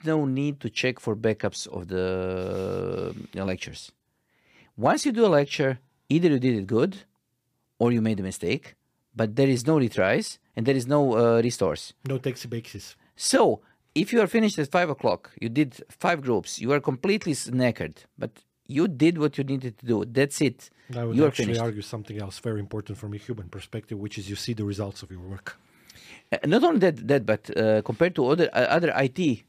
no need to check for backups of the lectures. Once you do a lecture, either you did it good or you made a mistake, but there is no retries and there is no uh, restores. No taxi basis. So. If you are finished at five o'clock, you did five groups, you are completely snackered, but you did what you needed to do. That's it. I would You're actually finished. argue something else very important from a human perspective, which is you see the results of your work. Uh, not only that, that but uh, compared to other, uh, other IT uh,